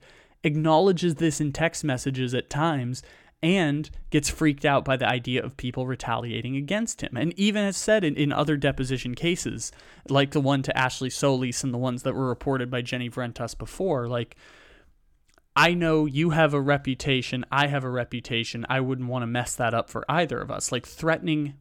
acknowledges this in text messages at times. And gets freaked out by the idea of people retaliating against him. And even as said in, in other deposition cases, like the one to Ashley Solis and the ones that were reported by Jenny Vrentas before, like, I know you have a reputation, I have a reputation, I wouldn't want to mess that up for either of us. Like, threatening